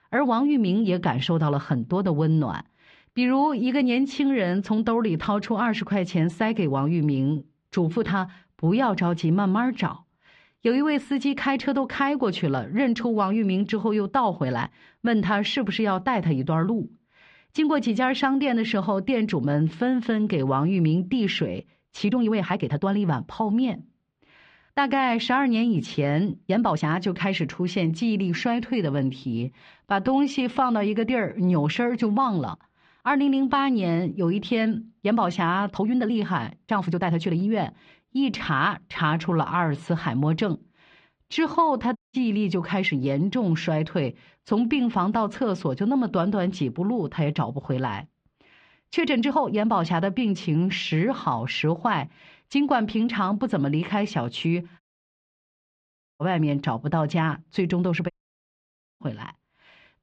而王玉明也感受到了很多的温暖，比如一个年轻人从兜里掏出二十块钱塞给王玉明，嘱咐他不要着急，慢慢找。有一位司机开车都开过去了，认出王玉明之后又倒回来，问他是不是要带他一段路。经过几家商店的时候，店主们纷纷给王玉明递水，其中一位还给他端了一碗泡面。大概十二年以前，阎宝霞就开始出现记忆力衰退的问题，把东西放到一个地儿，扭身就忘了。二零零八年有一天，阎宝霞头晕的厉害，丈夫就带她去了医院，一查查出了阿尔茨海默症。之后，他的记忆力就开始严重衰退。从病房到厕所就那么短短几步路，他也找不回来。确诊之后，阎宝霞的病情时好时坏。尽管平常不怎么离开小区，到外面找不到家，最终都是被回来